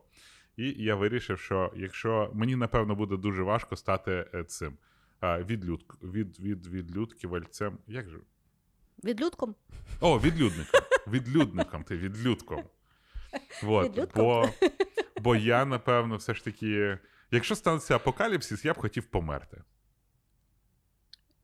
І я вирішив, що якщо мені напевно буде дуже важко стати цим відлюдком, від, від, від, як же? Відлюдком? О, відлюдником. Відлюдником ти відлюдком. Бо, бо я, напевно, все ж таки, якщо станеться апокаліпсис, я б хотів померти.